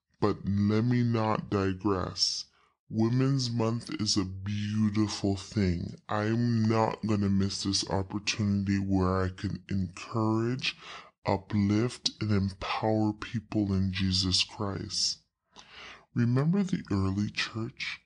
But let me not digress. Women's month is a beautiful thing. I'm not going to miss this opportunity where I can encourage, uplift, and empower people in Jesus Christ. Remember the early church?